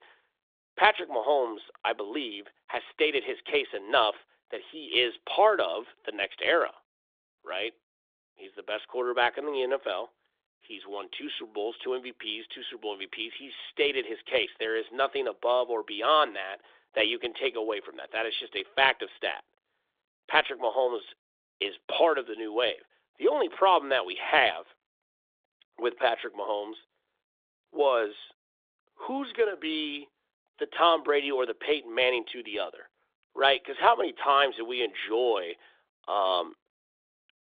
Patrick Mahomes, I believe, has stated his case enough. That he is part of the next era, right? He's the best quarterback in the NFL. He's won two Super Bowls, two MVPs, two Super Bowl MVPs. He's stated his case. There is nothing above or beyond that that you can take away from that. That is just a fact of stat. Patrick Mahomes is part of the new wave. The only problem that we have with Patrick Mahomes was who's going to be the Tom Brady or the Peyton Manning to the other? Right, because how many times do we enjoy um,